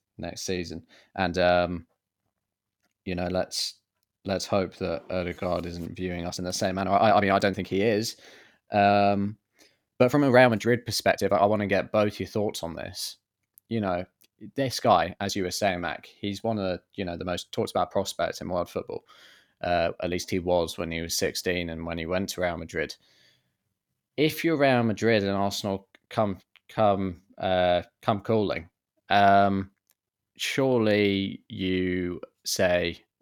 next season. And um, you know, let's let's hope that Odegaard isn't viewing us in the same manner. I I mean, I don't think he is. Um, but from a Real Madrid perspective, I, I want to get both your thoughts on this. You know, this guy, as you were saying, Mac, he's one of the, you know the most talked about prospects in world football. Uh At least he was when he was sixteen and when he went to Real Madrid. If you're Real Madrid and Arsenal come come uh come calling. Um, surely you say,